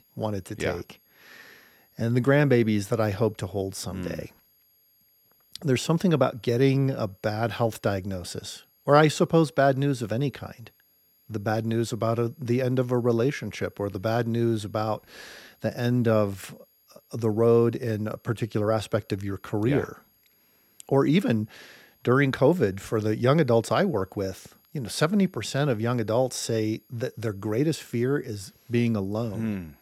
wanted to yeah. take and the grandbabies that I hope to hold someday. Mm. There's something about getting a bad health diagnosis, or I suppose bad news of any kind the bad news about a, the end of a relationship, or the bad news about the end of the road in a particular aspect of your career yeah. or even during covid for the young adults i work with you know 70% of young adults say that their greatest fear is being alone